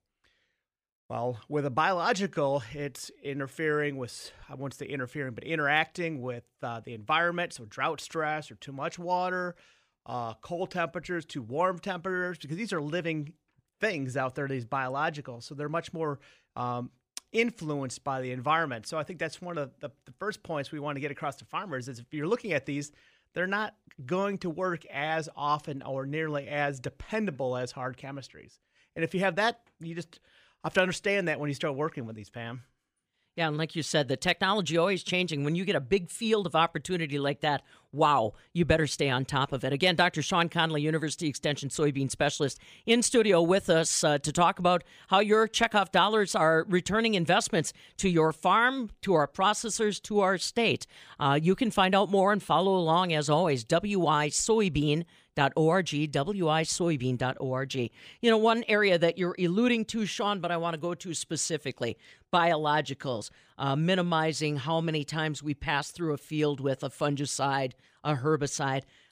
Well, with a biological, it's interfering with, I won't say interfering, but interacting with uh, the environment. So, drought stress or too much water, uh, cold temperatures, too warm temperatures, because these are living things out there, these biologicals. So, they're much more um, influenced by the environment. So, I think that's one of the, the first points we want to get across to farmers is if you're looking at these, they're not going to work as often or nearly as dependable as hard chemistries. And if you have that, you just, I have to understand that when you start working with these, Pam. Yeah, and like you said, the technology always changing. When you get a big field of opportunity like that, wow! You better stay on top of it. Again, Dr. Sean Conley, University Extension Soybean Specialist, in studio with us uh, to talk about how your checkoff dollars are returning investments to your farm, to our processors, to our state. Uh, you can find out more and follow along as always. WI Soybean. .org, you know, one area that you're alluding to, Sean, but I want to go to specifically biologicals, uh, minimizing how many times we pass through a field with a fungicide, a herbicide.